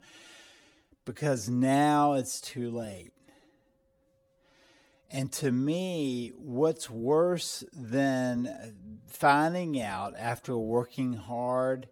because now it's too late. And to me, what's worse than finding out after working hard